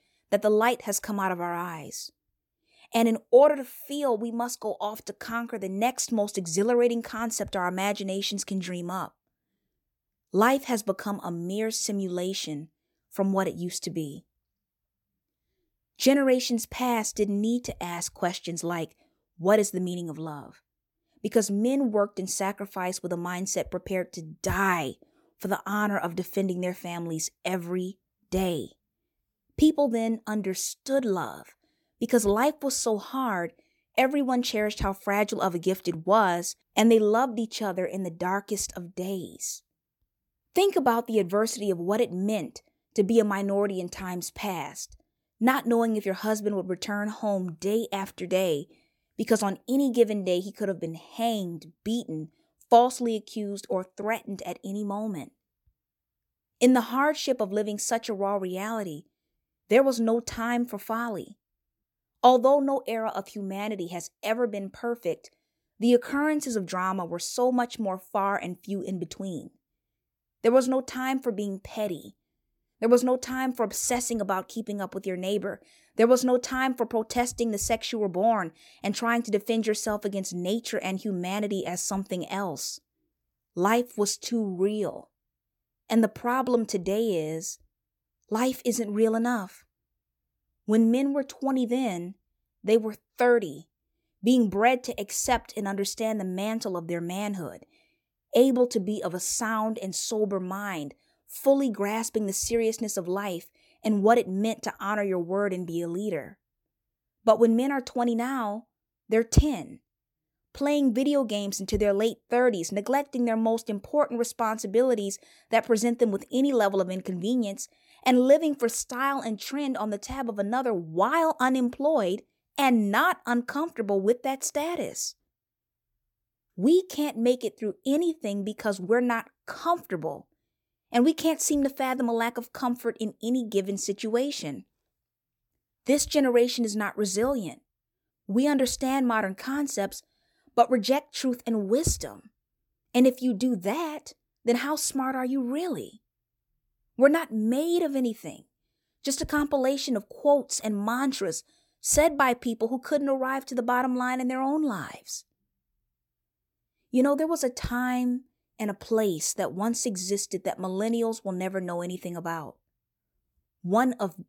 that the light has come out of our eyes. And in order to feel, we must go off to conquer the next most exhilarating concept our imaginations can dream up. Life has become a mere simulation from what it used to be. Generations past didn't need to ask questions like, What is the meaning of love? Because men worked and sacrificed with a mindset prepared to die for the honor of defending their families every day. People then understood love. Because life was so hard, everyone cherished how fragile of a gift it was, and they loved each other in the darkest of days. Think about the adversity of what it meant to be a minority in times past, not knowing if your husband would return home day after day because on any given day he could have been hanged, beaten, falsely accused, or threatened at any moment. In the hardship of living such a raw reality, there was no time for folly. Although no era of humanity has ever been perfect, the occurrences of drama were so much more far and few in between. There was no time for being petty. There was no time for obsessing about keeping up with your neighbor. There was no time for protesting the sex you were born and trying to defend yourself against nature and humanity as something else. Life was too real. And the problem today is life isn't real enough. When men were 20 then, they were 30, being bred to accept and understand the mantle of their manhood, able to be of a sound and sober mind, fully grasping the seriousness of life and what it meant to honor your word and be a leader. But when men are 20 now, they're 10, playing video games into their late 30s, neglecting their most important responsibilities that present them with any level of inconvenience. And living for style and trend on the tab of another while unemployed and not uncomfortable with that status. We can't make it through anything because we're not comfortable and we can't seem to fathom a lack of comfort in any given situation. This generation is not resilient. We understand modern concepts but reject truth and wisdom. And if you do that, then how smart are you really? We're not made of anything, just a compilation of quotes and mantras said by people who couldn't arrive to the bottom line in their own lives. You know, there was a time and a place that once existed that millennials will never know anything about. one of